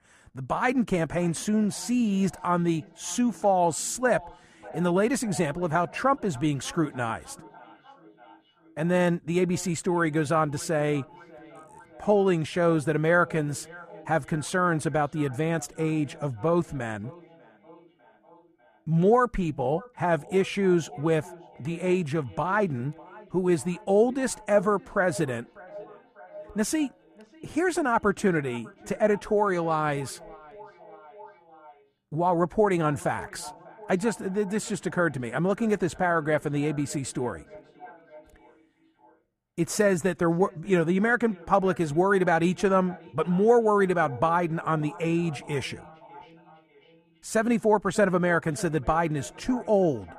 The Biden campaign soon seized on the Sioux Falls slip in the latest example of how Trump is being scrutinized. And then the ABC story goes on to say polling shows that Americans have concerns about the advanced age of both men more people have issues with the age of Biden who is the oldest ever president now see here's an opportunity to editorialize while reporting on facts i just this just occurred to me i'm looking at this paragraph in the abc story it says that, there were, you know, the American public is worried about each of them, but more worried about Biden on the age issue. Seventy four percent of Americans said that Biden is too old